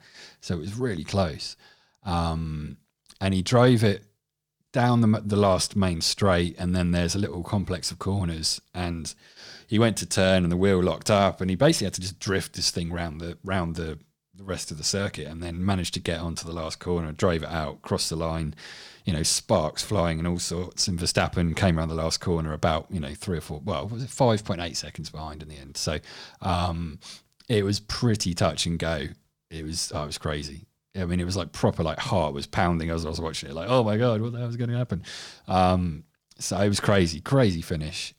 so it was really close um and he drove it down the, the last main straight and then there's a little complex of corners and he went to turn and the wheel locked up and he basically had to just drift this thing around the round the, the rest of the circuit and then managed to get onto the last corner drove it out cross the line you know sparks flying and all sorts and Verstappen came around the last corner about you know three or four well was 5 point8 seconds behind in the end so um it was pretty touch and go it was oh, I was crazy. I mean, it was like proper, like heart was pounding as I was watching it. Like, oh my God, what the hell is going to happen? Um, so it was crazy, crazy finish.